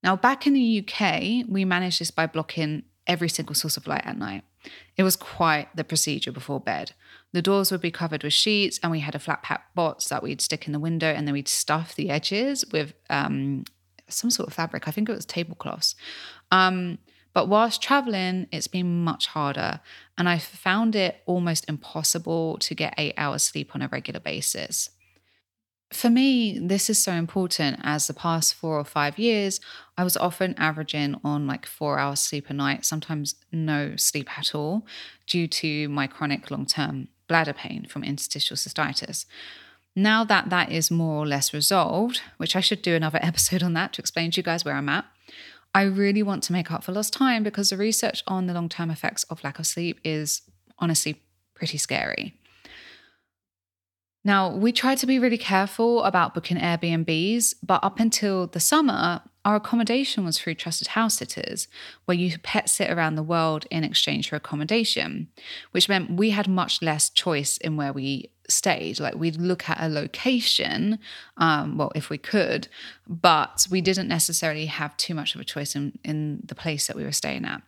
Now back in the UK, we managed this by blocking every single source of light at night. It was quite the procedure before bed. The doors would be covered with sheets and we had a flat pack box that we'd stick in the window and then we'd stuff the edges with um, some sort of fabric. I think it was tablecloths. Um but whilst travelling it's been much harder and i've found it almost impossible to get eight hours sleep on a regular basis for me this is so important as the past four or five years i was often averaging on like four hours sleep a night sometimes no sleep at all due to my chronic long-term bladder pain from interstitial cystitis now that that is more or less resolved which i should do another episode on that to explain to you guys where i'm at I really want to make up for lost time because the research on the long term effects of lack of sleep is honestly pretty scary. Now, we tried to be really careful about booking Airbnbs, but up until the summer, our accommodation was through trusted house sitters where you pet sit around the world in exchange for accommodation, which meant we had much less choice in where we stayed. Like we'd look at a location, um, well, if we could, but we didn't necessarily have too much of a choice in, in the place that we were staying at.